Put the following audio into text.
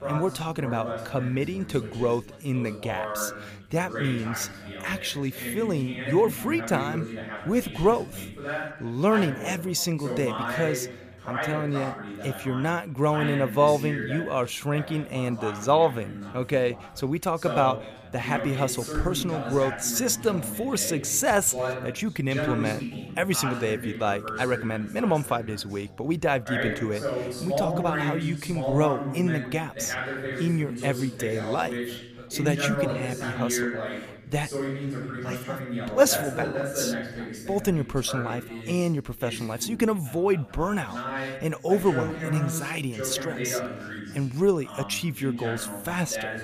and we're talking about committing to growth in the gaps that means actually filling your free time with growth learning every single day because i'm telling you if you're not growing and evolving, you are shrinking and dissolving. Okay. So, we talk about the happy hustle personal growth system for success that you can implement every single day if you'd like. I recommend minimum five days a week, but we dive deep into it and we talk about how you can grow in the gaps in your everyday life so that you can happy hustle that life of blissful balance. Both in your personal life and your professional life, so you can avoid burnout and overwhelm and anxiety and stress and really achieve your goals faster.